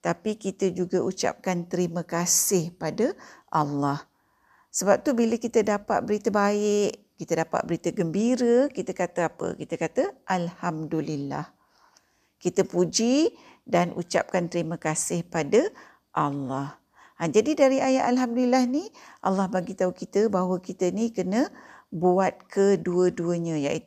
tapi kita juga ucapkan terima kasih pada Allah. Sebab tu bila kita dapat berita baik, kita dapat berita gembira, kita kata apa? Kita kata Alhamdulillah. Kita puji dan ucapkan terima kasih pada Allah. jadi dari ayat Alhamdulillah ni Allah bagi tahu kita bahawa kita ni kena buat kedua-duanya